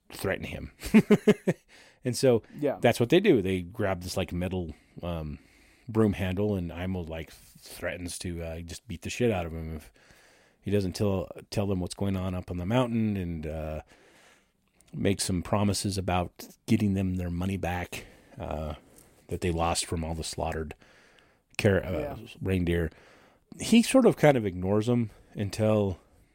threaten him. and so yeah. that's what they do. They grab this like metal, um, broom handle and I'm like threatens to, uh, just beat the shit out of him. If he doesn't tell, tell them what's going on up on the mountain and, uh, make some promises about getting them their money back, uh, that they lost from all the slaughtered. Care, uh, yeah. reindeer he sort of kind of ignores him until